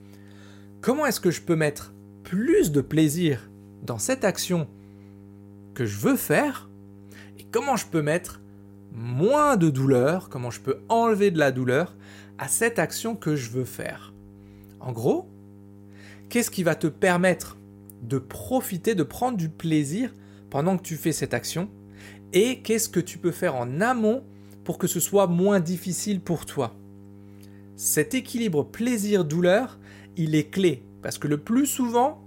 comment est-ce que je peux mettre plus de plaisir dans cette action que je veux faire et comment je peux mettre moins de douleur, comment je peux enlever de la douleur à cette action que je veux faire. En gros, qu'est-ce qui va te permettre de profiter, de prendre du plaisir pendant que tu fais cette action et qu'est-ce que tu peux faire en amont pour que ce soit moins difficile pour toi Cet équilibre plaisir-douleur, il est clé parce que le plus souvent,